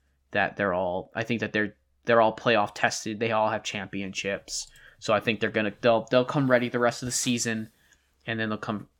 that they're all i think that they're they're all playoff tested they all have championships so i think they're going to they'll they'll come ready the rest of the season and then they'll come